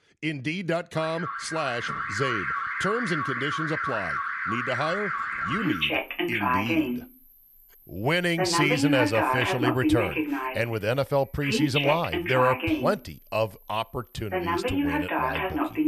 Indeed.com/slash ZABE. Terms and conditions apply need to hire you need indeed winning season has officially returned and with nfl preseason live there are plenty of opportunities to win at my bookie